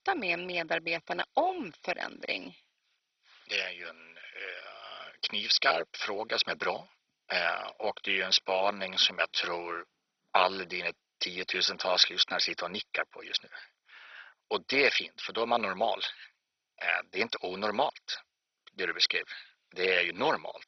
med medarbetarna om förändring? Det är ju en eh, knivskarp fråga som är bra eh, och det är ju en spaning som jag tror all dina tiotusentals lyssnare sitter och nickar på just nu. Och Det är fint, för då är man normal. Eh, det är inte onormalt det du beskrev, det är ju